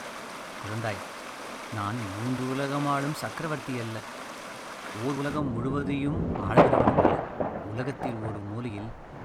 குழந்தாய் நான் மூன்று உலகமாலும் சக்கரவர்த்தி அல்ல ஓர் உலகம் முழுவதையும் ஆளுகிறவனும் அல்ல உலகத்தில் ஒரு மூலையில்